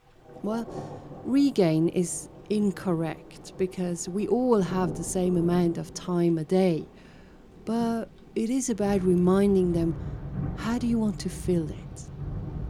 Well, regain is incorrect because we all have the same amount of time a day. But it is about reminding them how do you want to fill it?